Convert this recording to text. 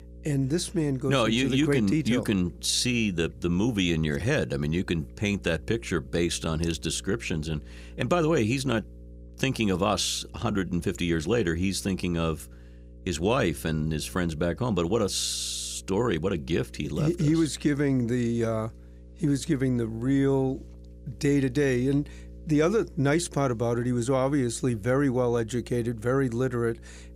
and this man goes no into you, the you great can detail. you can see the, the movie in your head i mean you can paint that picture based on his descriptions and and by the way he's not thinking of us 150 years later he's thinking of his wife and his friends back home but what a story what a gift he left he us. was giving the uh he was giving the real day-to-day and the other nice part about it he was obviously very well educated very literate